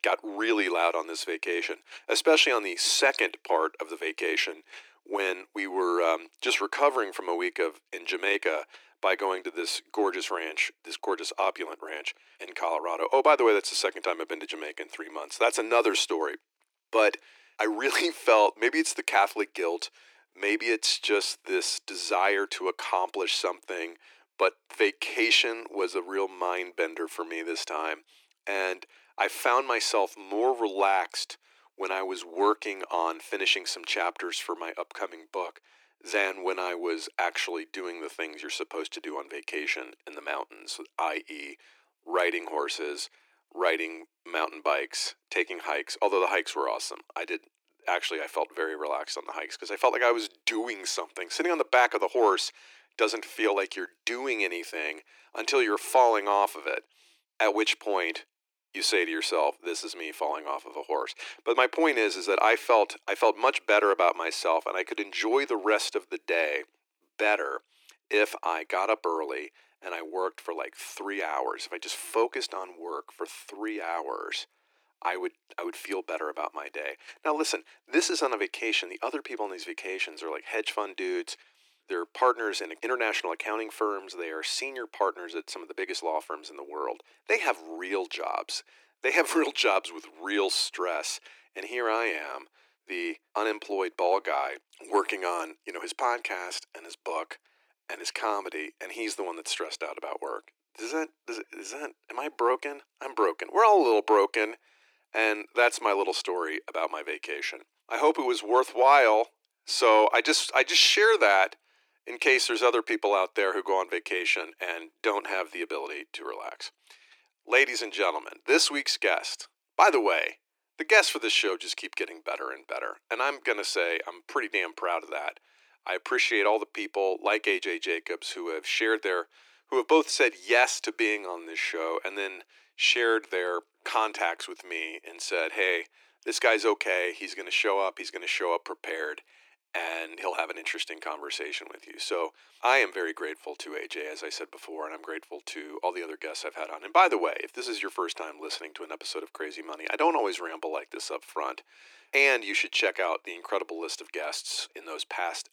got really loud on this vacation especially on the second part of the vacation when we were um, just recovering from a week of in jamaica by going to this gorgeous ranch, this gorgeous, opulent ranch in Colorado. Oh, by the way, that's the second time I've been to Jamaica in three months. That's another story. But I really felt maybe it's the Catholic guilt, maybe it's just this desire to accomplish something. But vacation was a real mind bender for me this time. And I found myself more relaxed when I was working on finishing some chapters for my upcoming book. Than when I was actually doing the things you're supposed to do on vacation in the mountains, i.e., riding horses, riding mountain bikes, taking hikes, although the hikes were awesome. I did actually, I felt very relaxed on the hikes because I felt like I was doing something. Sitting on the back of the horse doesn't feel like you're doing anything until you're falling off of it, at which point, you say to yourself this is me falling off of a horse but my point is is that i felt i felt much better about myself and i could enjoy the rest of the day better if i got up early and i worked for like 3 hours if i just focused on work for 3 hours i would i would feel better about my day now listen this is on a vacation the other people on these vacations are like hedge fund dudes they're partners in international accounting firms. They are senior partners at some of the biggest law firms in the world. They have real jobs. They have real jobs with real stress. And here I am, the unemployed ball guy working on, you know, his podcast and his book and his comedy. And he's the one that's stressed out about work. Does that does it, is that am I broken? I'm broken. We're all a little broken. And that's my little story about my vacation. I hope it was worthwhile. So I just I just share that. In case there's other people out there who go on vacation and don't have the ability to relax. Ladies and gentlemen, this week's guest, by the way, the guests for this show just keep getting better and better. And I'm going to say I'm pretty damn proud of that. I appreciate all the people like AJ Jacobs who have shared their, who have both said yes to being on this show and then shared their contacts with me and said, hey, this guy's okay. He's going to show up, he's going to show up prepared. And he'll have an interesting conversation with you. So I am very grateful to AJ, as I said before, and I'm grateful to all the other guests I've had on. And by the way, if this is your first time listening to an episode of Crazy Money, I don't always ramble like this up front. And you should check out the incredible list of guests in those past